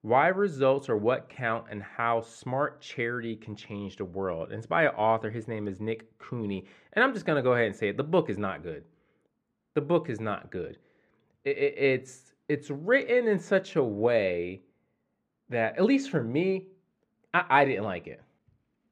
Why Results Are What Count and How Smart Charity Can Change the World. And it's by an author. His name is Nick Cooney. And I'm just going to go ahead and say it the book is not good. The book is not good. It's. It's written in such a way that, at least for me, I, I didn't like it.